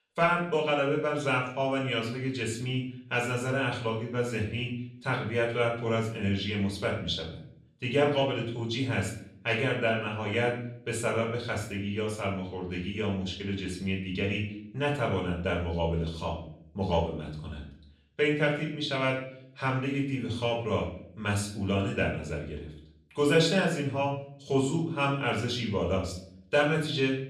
فرد با غلبه بر زعف و نیازهای جسمی از نظر اخلاقی و ذهنی تقویت و پر از انرژی مثبت می شود. دیگر قابل توجیه است اگر در نهایت به سبب خستگی یا سرماخوردگی یا مشکل جسمی دیگری نتواند در مقابل خواب مقاومت کند. به این ترتیب می شود حمله دیو خواب را مسئولانه در نظر گرفت. گذشته از اینها خضوع هم ارزشی والاست. در نتیجه